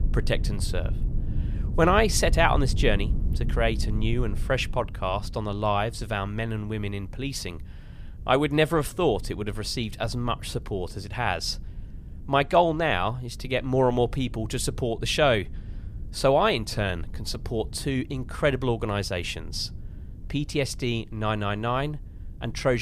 Protect and Serve. When I set out on this journey to create a new and fresh podcast on the lives of our men and women in policing, I would never have thought it would have received as much support as it has. My goal now is to get more and more people to support the show, so I, in turn, can support two incredible organisations. PTSD 999 and